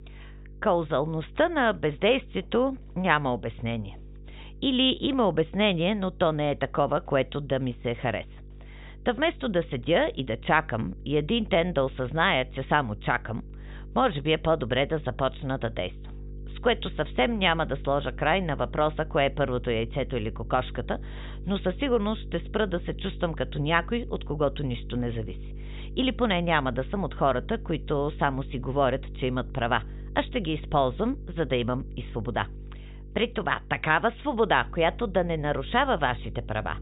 Каузалността на бездействието няма обяснение. Или има обяснение, но то не е такова, което да ми се хареса. Та да вместо да седя и да чакам, и един ден да осъзная, че само чакам, може би е по-добре да започна да действам. С което съвсем няма да сложа край на въпроса кое е първото яйцето или кокошката, но със сигурност ще спра да се чувствам като някой, от когото нищо не зависи. Или поне няма да съм от хората, които само си говорят, че имат права, а ще ги използвам, за да имам и свобода. При това, такава свобода, която да не нарушава вашите права.